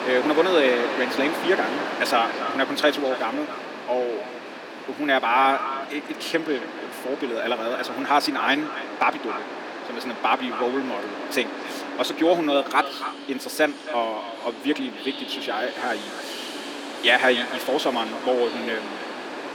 Hun har vundet Grand Slam fire gange, altså hun er kun 23 år gammel, og hun er bare et, et kæmpe forbillede allerede. Altså hun har sin egen Barbie dukke, som er sådan en Barbie role model ting, og så gjorde hun noget ret interessant og og virkelig vigtigt synes jeg her i ja her i, i forsommeren hvor hun